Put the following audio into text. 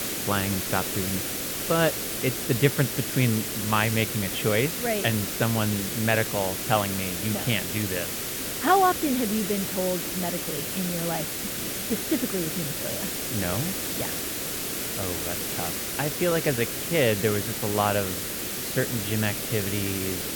playing and stopped doing, but. It's the difference between my making a choice right. and someone medical telling me you no. can't do this. How often have you been told medically in your life, specifically with hemophilia? No. Yeah. Oh, that's tough. I feel like as a kid, there was just a lot of. Certain gym activities.